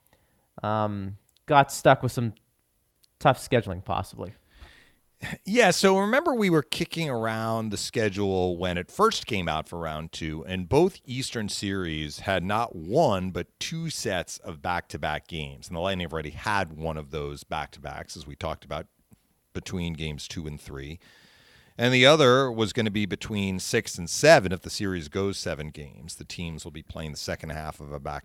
um, got stuck with some tough scheduling, possibly. Yeah, so remember we were kicking around the schedule when it first came out for round 2 and both Eastern Series had not one but two sets of back-to-back games. And the Lightning already had one of those back-to-backs as we talked about between games 2 and 3. And the other was going to be between 6 and 7 if the series goes 7 games. The teams will be playing the second half of a